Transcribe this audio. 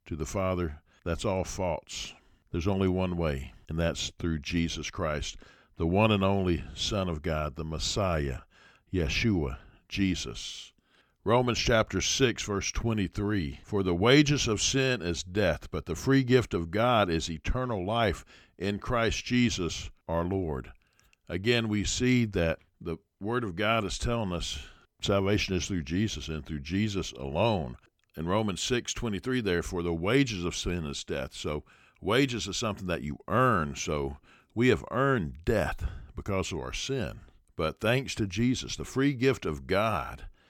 to the Father, that's all faults. There's only one way, and that's through Jesus Christ, the one and only Son of God, the Messiah, Yeshua, Jesus. Romans chapter six, verse twenty-three. For the wages of sin is death, but the free gift of God is eternal life in Christ Jesus our Lord. Again we see that the word of God is telling us Salvation is through Jesus and through Jesus alone. In Romans six twenty three, therefore the wages of sin is death. So wages is something that you earn, so we have earned death because of our sin. But thanks to Jesus, the free gift of God,